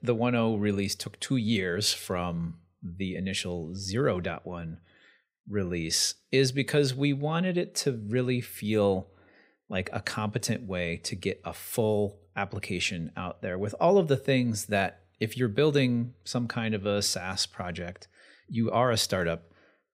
the 1.0 release took two years from the initial 0.1 release is because we wanted it to really feel like a competent way to get a full application out there with all of the things that, if you're building some kind of a SaaS project, you are a startup.